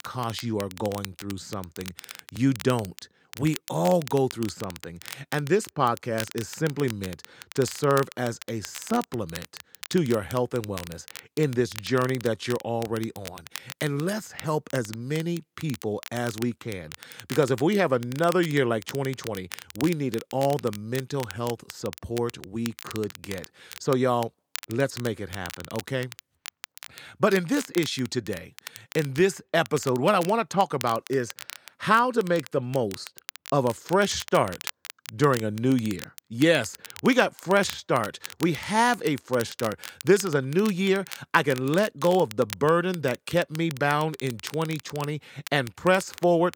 you are going through something you don't. We all go through something. And this podcast is simply meant to serve as a supplement to your health and wellness in this journey that you're already on. And let's help as many people as we can. Because if we have another year like 2020, we needed all the mental health support we could get. So, y'all, let's make it happen. Okay. But in this issue today, in this episode, what I want to talk about is. How to make the most of a fresh start during a new year yes we got fresh start we have a fresh start this is a new year i can let go of the burden that kept me bound in 2020 and press forward